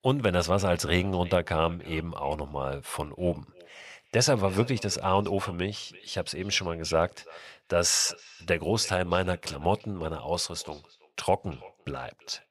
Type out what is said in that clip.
und wenn das Wasser als Regen runterkam, eben auch nochmal von oben. Deshalb war wirklich das A und O für mich, ich habe es eben schon mal gesagt, dass der Großteil meiner Klamotten, meiner Ausrüstung trocken bleibt.